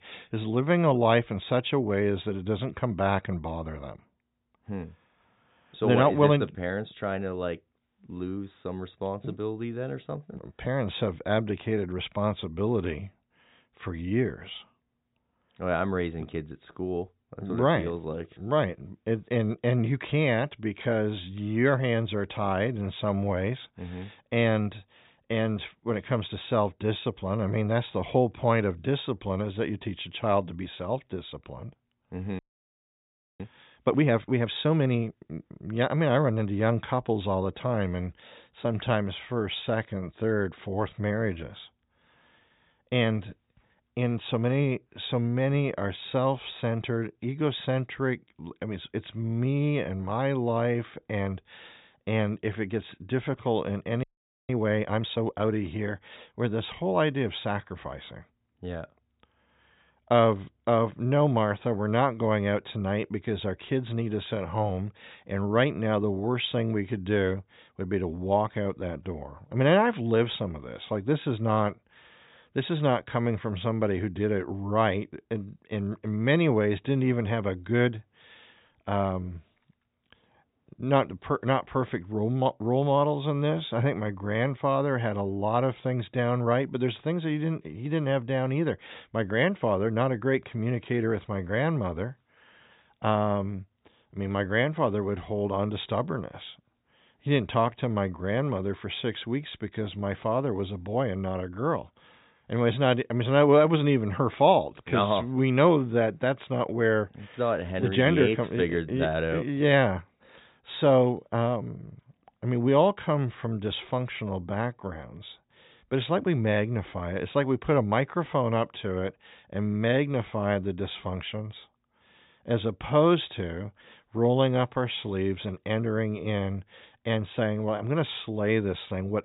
is living a life in such a way as that it doesn't come back and bother them. Hmm. So what, not is willing... this the parents trying to like lose some responsibility mm-hmm. then, or something? Parents have abdicated responsibility. For years, oh, I'm raising kids at school. That's what right. it feels like, right? It, and and you can't because your hands are tied in some ways, mm-hmm. and and when it comes to self discipline, I mean that's the whole point of discipline is that you teach a child to be self disciplined. Mm-hmm. But we have we have so many. I mean I run into young couples all the time, and sometimes first, second, third, fourth marriages, and. And so many so many are self-centered egocentric I mean it's, it's me and my life and and if it gets difficult in any way I'm so out of here where this whole idea of sacrificing yeah of of no Martha we're not going out tonight because our kids need us at home and right now the worst thing we could do would be to walk out that door I mean and I've lived some of this like this is not this is not coming from somebody who did it right, and in many ways didn't even have a good, um, not per, not perfect role, role models in this. I think my grandfather had a lot of things down right, but there's things that he did he didn't have down either. My grandfather not a great communicator with my grandmother. Um, I mean, my grandfather would hold on to stubbornness. He didn't talk to my grandmother for six weeks because my father was a boy and not a girl anyway it's not i mean that well, wasn't even her fault because no. we know that that's not where not Henry the gender VIII com- figured it, it, that out yeah so um, i mean we all come from dysfunctional backgrounds but it's like we magnify it it's like we put a microphone up to it and magnify the dysfunctions as opposed to rolling up our sleeves and entering in and saying well i'm going to slay this thing